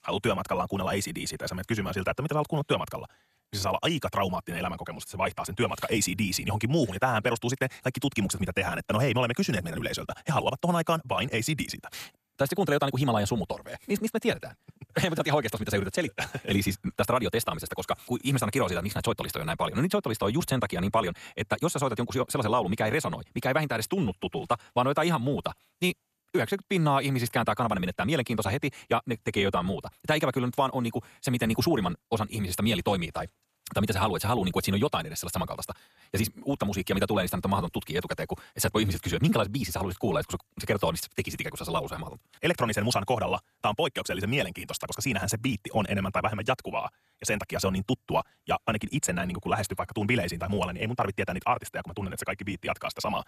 haluaa työmatkallaan kuunnella ACD-sitä ja sä menet kysymään siltä, että mitä sä haluat kuunnella työmatkalla se saa olla aika traumaattinen elämänkokemus, että se vaihtaa sen työmatka ACD-siin johonkin muuhun. Ja tähän perustuu sitten kaikki tutkimukset, mitä tehdään, että no hei, me olemme kysyneet meidän yleisöltä. He haluavat tuohon aikaan vain ACDCitä. Tai sitten se kuuntelee jotain niin kuin sumutorvea. Niin mistä me tiedetään? ei, mutta sä oot ihan oikeasti mitä sä yrität selittää. Eli siis tästä radiotestaamisesta, koska kun ihmiset aina kiroo siitä, että miksi näitä soittolistoja on näin paljon. No niin soittolistoja on just sen takia niin paljon, että jos sä soitat jonkun sellaisen laulun, mikä ei resonoi, mikä ei vähintään edes tunnu tutulta, vaan on jotain ihan muuta, niin... 90 pinnaa ihmisistä kääntää kanavan ne menettää mielenkiintonsa heti ja ne tekee jotain muuta. Ja tämä ikävä kyllä nyt vaan on niinku se, miten niinku suurimman osan ihmisistä mieli toimii tai, tai mitä se haluaa. Että se haluaa niin että siinä on jotain edes sellaista samankaltaista. Ja siis uutta musiikkia, mitä tulee, niin sitä nyt on mahdoton tutkia etukäteen, kun et sä et voi ihmisiltä kysyä, että minkälaisen biisin sä haluaisit kuulla. Että kun se, kertoo, niin sitten tekisit ikään kuin se laulu, se Elektronisen musan kohdalla tämä on poikkeuksellisen mielenkiintoista, koska siinähän se biitti on enemmän tai vähemmän jatkuvaa. Ja sen takia se on niin tuttua, ja ainakin itse näin, niin kun lähesty vaikka tuun bileisiin tai muualle, niin ei mun tarvitse tietää niitä artisteja, kun mä tunnen, että se kaikki biitti jatkaa sitä samaa